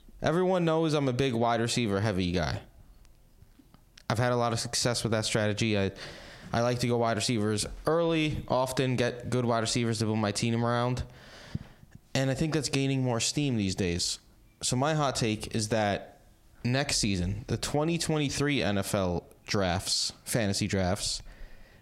everyone knows i'm a big wide receiver heavy guy i've had a lot of success with that strategy I, I like to go wide receivers early often get good wide receivers to build my team around and i think that's gaining more steam these days so, my hot take is that next season, the 2023 NFL drafts, fantasy drafts,